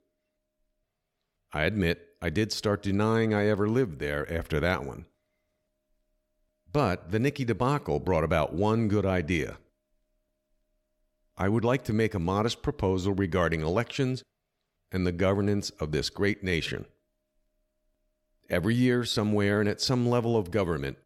I admit, I did start denying I ever lived there after that one. But the Nikki debacle brought about one good idea. I would like to make a modest proposal regarding elections and the governance of this great nation. Every year, somewhere and at some level of government,